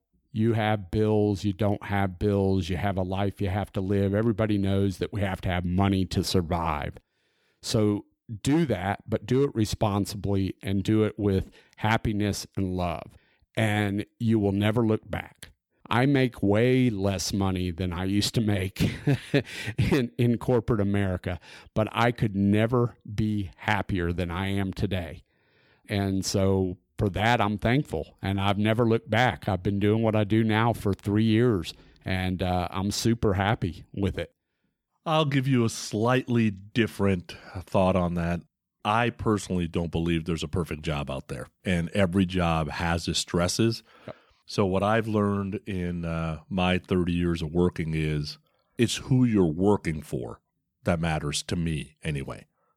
You have bills. You don't have bills. You have a life you have to live. Everybody knows that we have to have money to survive. So do that, but do it responsibly and do it with happiness and love. And you will never look back. I make way less money than I used to make in, in corporate America, but I could never be happier than I am today. And so for that, I'm thankful. And I've never looked back. I've been doing what I do now for three years, and uh, I'm super happy with it. I'll give you a slightly different thought on that. I personally don't believe there's a perfect job out there, and every job has its stresses. Uh- so what I've learned in uh, my 30 years of working is it's who you're working for that matters to me anyway.